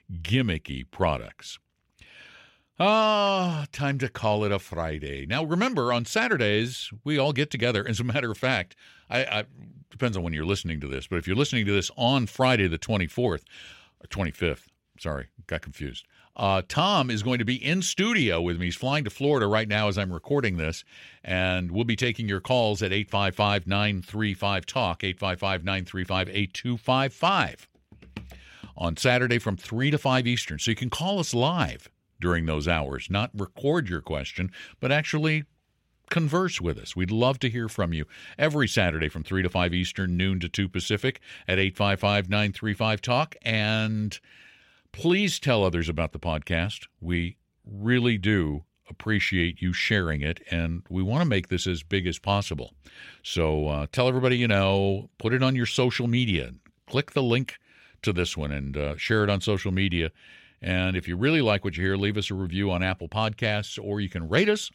gimmicky products. Ah, oh, time to call it a Friday. Now, remember, on Saturdays, we all get together. As a matter of fact, I, I depends on when you're listening to this, but if you're listening to this on Friday, the 24th, or 25th, sorry, got confused, uh, Tom is going to be in studio with me. He's flying to Florida right now as I'm recording this, and we'll be taking your calls at 855 935 Talk, 855 935 8255 on Saturday from 3 to 5 Eastern. So you can call us live. During those hours, not record your question, but actually converse with us. We'd love to hear from you every Saturday from 3 to 5 Eastern, noon to 2 Pacific at 855 935 Talk. And please tell others about the podcast. We really do appreciate you sharing it, and we want to make this as big as possible. So uh, tell everybody you know, put it on your social media, click the link to this one and uh, share it on social media. And if you really like what you hear, leave us a review on Apple Podcasts or you can rate us